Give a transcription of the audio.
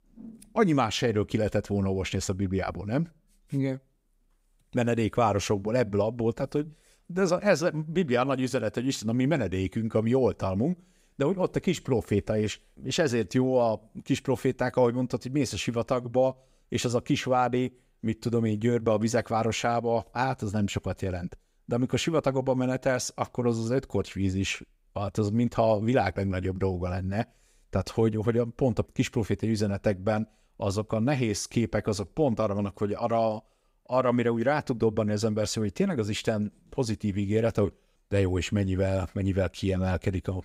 annyi más helyről ki lehetett volna olvasni ezt a Bibliából, nem? Igen. Menedék városokból, ebből, abból, tehát, hogy de ez a, a Biblia nagy üzenet, hogy Isten a mi menedékünk, a mi oltalmunk, de hogy ott a kis proféta, és, és ezért jó a kis proféták, ahogy mondtad, hogy mész a sivatagba, és az a kis vádé, mit tudom én, győrbe a vizek városába, hát az nem sokat jelent. De amikor Sivatagba menetelsz, akkor az az öt is Hát az, mintha a világ legnagyobb dolga lenne. Tehát, hogy, hogy a pont a kis profétai üzenetekben azok a nehéz képek, azok pont arra vannak, hogy arra, arra amire úgy rá tud dobbanni az ember, hogy tényleg az Isten pozitív ígéret, hogy de jó, és mennyivel, mennyivel, kiemelkedik a